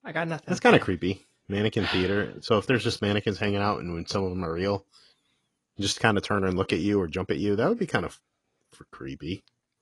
I got nothing. That's kind of creepy. Mannequin theater. So if there's just mannequins hanging out and when some of them are real just kind of turn and look at you or jump at you, that would be kind of for creepy.